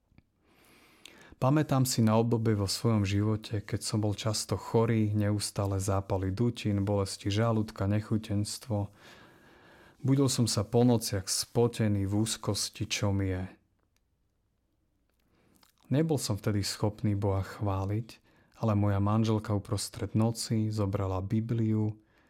Pamätám si na obdobie vo svojom živote, keď som bol často chorý, neustále zápaly dutín, bolesti žalúdka, nechutenstvo. Budil som sa po spotený v úzkosti, čo mi je. Nebol som vtedy schopný Boha chváliť, ale moja manželka uprostred noci zobrala Bibliu